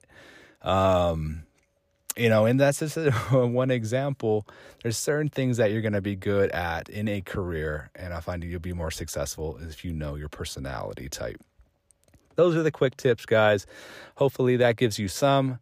um you know, and that's just a, one example. There's certain things that you're going to be good at in a career, and I find you'll be more successful if you know your personality type. Those are the quick tips, guys. Hopefully, that gives you some